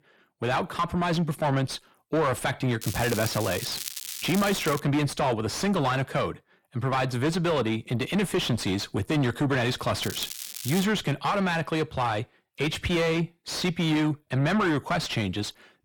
without compromising performance or affecting your competitive slas g-maestro can be installed with a single line of code and provides visibility into inefficiencies within your kubernetes clusters users can automatically apply HPA, CPU, and memory request changes